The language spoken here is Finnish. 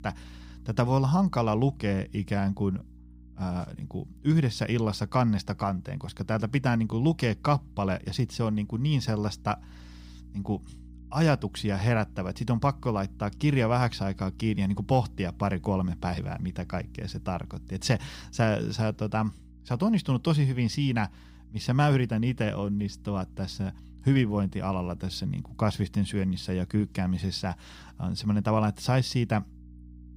tätä voi olla hankala lukea ikään kuin ää, niinku yhdessä illassa kannesta kanteen, koska täältä pitää niinku lukea kappale ja sitten se on niinku niin sellaista niinku ajatuksia herättävää. että sitten on pakko laittaa kirja vähäksi aikaa kiinni ja niinku pohtia pari-kolme päivää, mitä kaikkea se tarkoitti. Et se, sä, sä, tota, sä oot onnistunut tosi hyvin siinä, missä mä yritän itse onnistua tässä hyvinvointialalla tässä niin kuin kasvisten syönnissä ja kyykkäämisessä on semmoinen tavalla, että saisi siitä